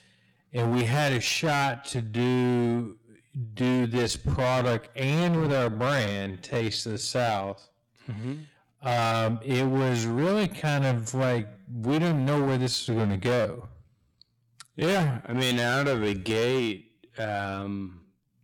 and we had a shot to do do this product and with our brand taste of the south mm-hmm. um, it was really kind of like we didn't know where this was going to go yeah i mean out of the gate um,